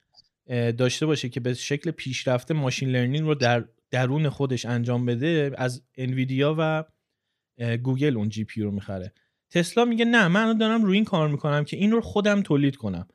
داشته باشه که به شکل پیشرفته ماشین لرنینگ رو در درون خودش انجام بده از انویدیا و گوگل اون جی پی رو میخره تسلا میگه نه من دارم روی این کار میکنم که این رو خودم تولید کنم